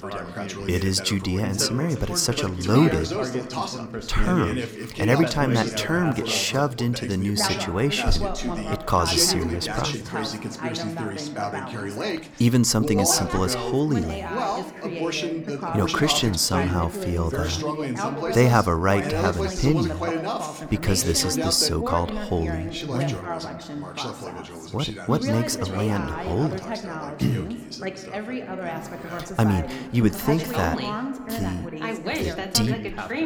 it is Judea and Samaria, but it's such a loaded term. And every time that term gets shoved into the new situation, it causes serious problems. Even something as simple as holy land. You know, Christians somehow feel that they have a right to have an opinion because this is the so called holy land. What, what makes a land holy? I mean, you would think that the, the deep